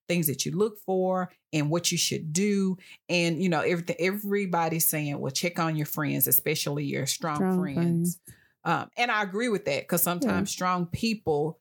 things that you look for and what you should do, and you know, everything. Everybody's saying, well, check on your friends, especially your strong, strong friends. friends. Um, and I agree with that because sometimes yeah. strong people